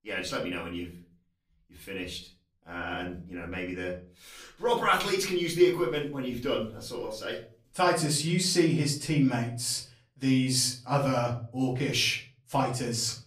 yeah just let me know when you've you've finished uh, and you know maybe the proper athletes can use the equipment when you've done that's all i'll say titus you see his teammates these other orcish fighters